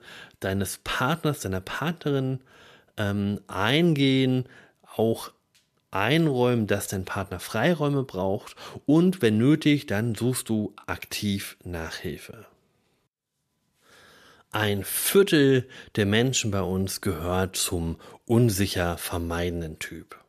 deines Partners, deiner Partnerin ähm, eingehen, auch Einräumen, dass dein Partner Freiräume braucht und wenn nötig, dann suchst du aktiv nach Hilfe. Ein Viertel der Menschen bei uns gehört zum unsicher vermeidenden Typ.